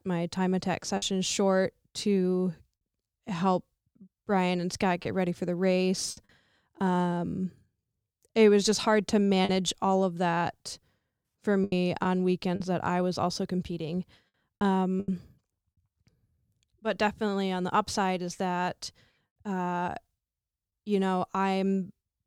my time attack sessions short to help brian and scott get ready for the race um, it was just hard to manage all of that for me on weekends that i was also competing um, but definitely on the upside is that uh, you know i'm